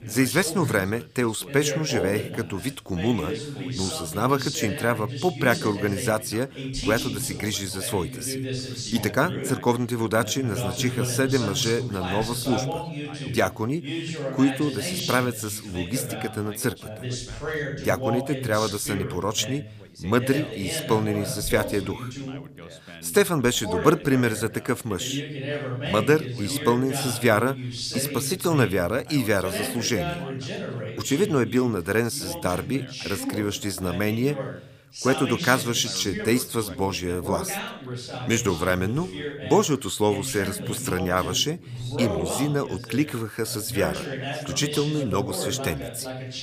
За известно време те успешно живееха като вид комуна, но осъзнаваха, че им трябва по-пряка организация, която да се грижи за своите си. И така църковните водачи назначиха седем мъже на нова служба – дякони, които да се справят с логистиката на църквата. Дяконите трябва да са непорочни, мъдри и изпълнени със Святия Дух. Стефан беше добър пример за такъв мъж. Мъдър и изпълнен с вяра и спасителна вяра и вяра за служение. Очевидно е бил надарен с дарби, разкриващи знамения, което доказваше, че действа с Божия власт. Междувременно, Божието Слово се разпространяваше и мнозина откликваха с вяра, включително и много свещеници.